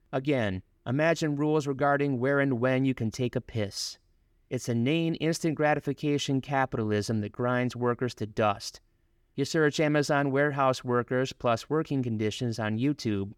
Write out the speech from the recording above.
Again, imagine rules regarding where and when you can take a piss. It's inane instant gratification capitalism that grinds workers to dust. You search Amazon warehouse workers plus working conditions on YouTube